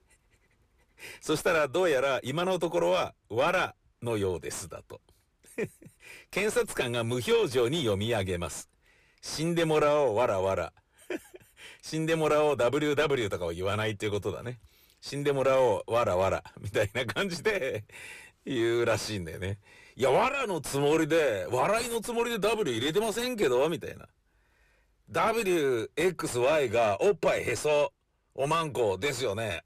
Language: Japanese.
。そしたらどうやら今のところはわらのようですだと。検察官が無表情に読み上げます。死んでもらおうわらわら。死んでもらおう ww とかを言わないっていうことだね。死んでもらおうわらわらみたいな感じで 、言うらしいんだよね。いや、わのつもりで、笑いのつもりで W 入れてませんけど、みたいな。W、X、Y が、おっぱい、へそ、おまんこですよね。お